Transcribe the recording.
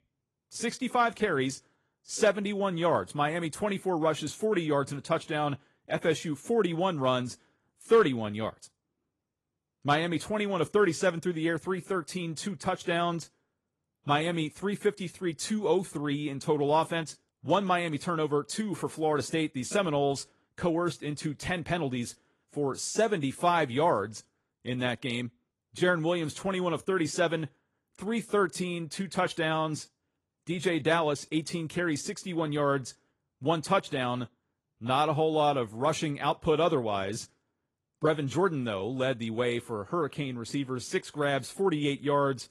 65 carries, 71 yards. Miami, 24 rushes, 40 yards, and a touchdown. FSU, 41 runs, 31 yards. Miami, 21 of 37 through the air, 313, two touchdowns. Miami, 353, 203 in total offense. One Miami turnover, two for Florida State. The Seminoles coerced into 10 penalties for 75 yards in that game. Jaron Williams, 21 of 37, 313, two touchdowns. DJ Dallas, 18 carries, 61 yards, one touchdown, not a whole lot of rushing output otherwise. Brevin Jordan, though, led the way for hurricane receivers, six grabs, forty eight yards.